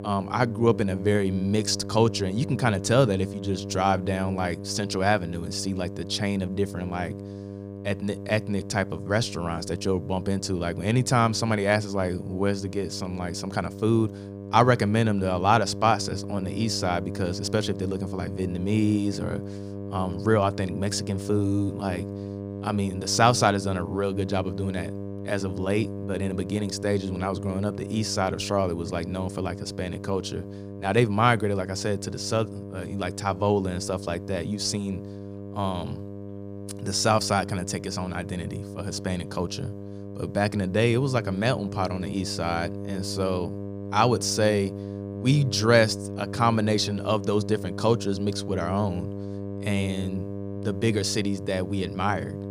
um, i grew up in a very mixed culture and you can kind of tell that if you just drive down like central avenue and see like the chain of different like ethnic ethnic type of restaurants that you'll bump into like anytime somebody asks like where's to get some like some kind of food i recommend them to a lot of spots that's on the east side because especially if they're looking for like vietnamese or um, real authentic mexican food like i mean the south side has done a real good job of doing that as of late, but in the beginning stages when I was growing up, the East side of Charlotte was like known for like Hispanic culture. Now they've migrated like I said to the South uh, like Tavola and stuff like that. you've seen um, the South side kind of take its own identity for Hispanic culture. but back in the day it was like a melting pot on the east side and so I would say we dressed a combination of those different cultures mixed with our own and the bigger cities that we admired